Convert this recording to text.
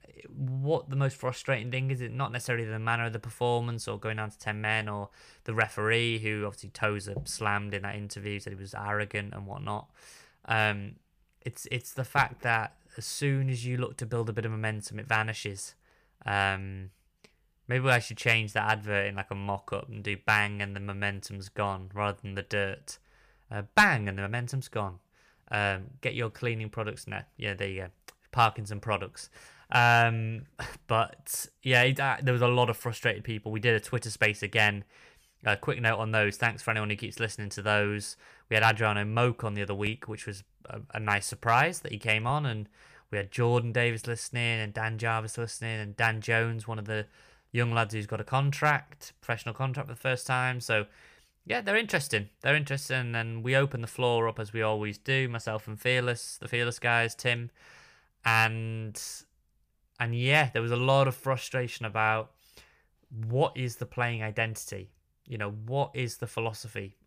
what the most frustrating thing is, it? not necessarily the manner of the performance or going down to 10 men or the referee, who obviously toes are slammed in that interview, said he was arrogant and whatnot. Um, it's it's the fact that as soon as you look to build a bit of momentum, it vanishes. Um. Maybe I should change the advert in like a mock up and do bang and the momentum's gone rather than the dirt. Uh, bang and the momentum's gone. Um, get your cleaning products now. Yeah, there you go. Parkinson products. Um, but yeah, it, uh, there was a lot of frustrated people. We did a Twitter space again. A uh, quick note on those. Thanks for anyone who keeps listening to those. We had Adriano Moke on the other week, which was a, a nice surprise that he came on. And we had Jordan Davis listening and Dan Jarvis listening and Dan Jones, one of the young lads who's got a contract professional contract for the first time so yeah they're interesting they're interesting and we open the floor up as we always do myself and fearless the fearless guys tim and and yeah there was a lot of frustration about what is the playing identity you know what is the philosophy